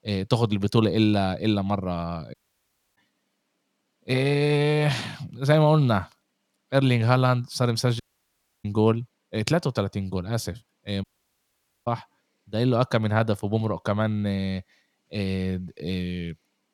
إيه تاخذ البطوله الا الا مره زي ما قلنا ايرلينغ هالاند صار مسجل 32 جول إيه 33 جول اسف إيه صلاح ده له من هدف وبمرق كمان